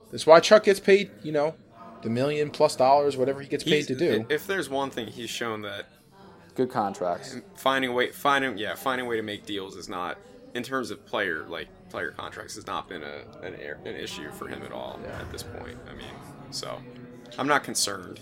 this is why Chuck gets paid, you know, the million plus dollars whatever he gets he's, paid to do. If there's one thing he's shown that good contracts finding way finding yeah, finding way to make deals is not in terms of player like player contracts has not been a an, an issue for him at all yeah. at this point. I mean, so I'm not concerned,